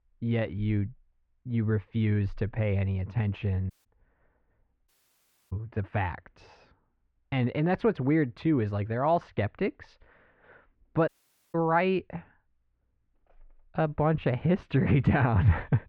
yet you you refuse to pay any attention the facts and, and that's what's weird too is like they're all skeptics, but write a bunch of history down,